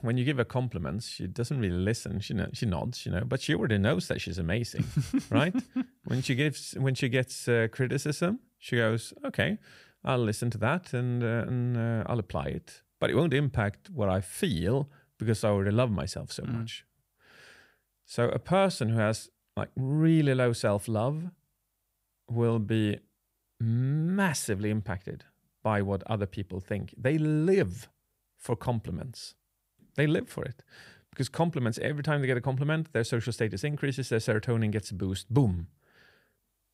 when you give her compliments, she doesn't really listen. She kn- she nods, you know, but she already knows that she's amazing, right? When she gives when she gets uh, criticism, she goes, okay. I'll listen to that and, uh, and uh, I'll apply it, but it won't impact what I feel because I already love myself so mm. much. So, a person who has like really low self love will be massively impacted by what other people think. They live for compliments, they live for it because compliments every time they get a compliment, their social status increases, their serotonin gets a boost. Boom.